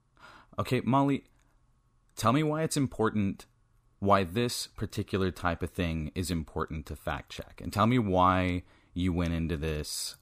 Okay, Molly, tell me why it's important why this particular type of thing is important to fact check. And tell me why you went into this,